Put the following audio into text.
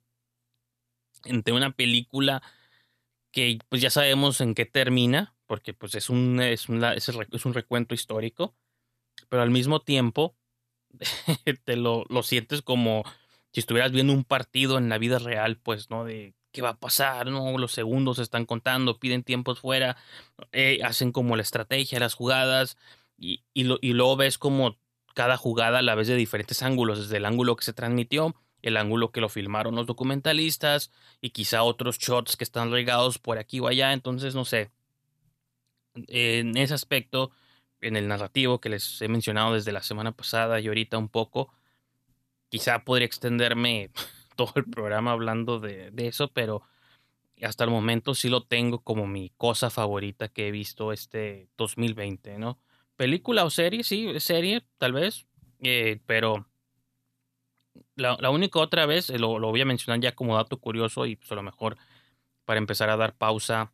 entre una película que pues ya sabemos en qué termina, porque pues es un, es una, es un recuento histórico, pero al mismo tiempo te lo, lo sientes como si estuvieras viendo un partido en la vida real, pues no de... ¿qué va a pasar? no Los segundos se están contando, piden tiempos fuera, eh, hacen como la estrategia, las jugadas, y, y, lo, y luego ves como cada jugada a la vez de diferentes ángulos, desde el ángulo que se transmitió, el ángulo que lo filmaron los documentalistas, y quizá otros shots que están regados por aquí o allá, entonces no sé. En ese aspecto, en el narrativo que les he mencionado desde la semana pasada y ahorita un poco, quizá podría extenderme... Todo el programa hablando de, de eso, pero hasta el momento sí lo tengo como mi cosa favorita que he visto este 2020. no Película o serie, sí, serie, tal vez, eh, pero la, la única otra vez, lo, lo voy a mencionar ya como dato curioso y pues a lo mejor para empezar a dar pausa